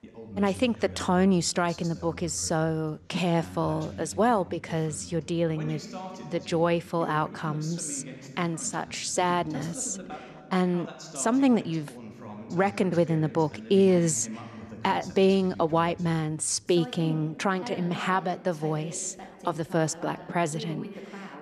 And I think the tone you strike in the book is so careful as well because you're dealing with the joyful outcomes and such sadness. And something that you've reckoned with in the book is at being a white man speaking, trying to inhabit the voice of the first black president.